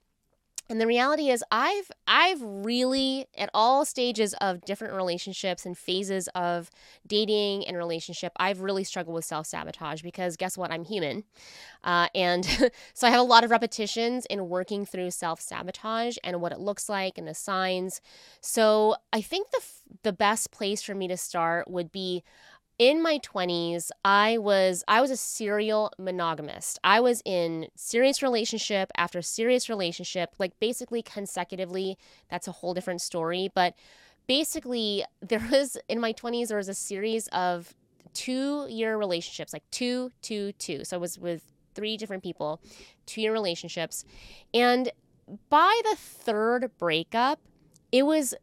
And the reality is, I've I've really, at all stages of different relationships and phases of dating and relationship, I've really struggled with self sabotage because guess what, I'm human, uh, and so I have a lot of repetitions in working through self sabotage and what it looks like and the signs. So I think the the best place for me to start would be. In my 20s, I was I was a serial monogamist. I was in serious relationship after serious relationship, like basically consecutively. That's a whole different story. But basically, there was in my 20s, there was a series of two-year relationships, like two, two, two. So I was with three different people, two-year relationships. And by the third breakup, it was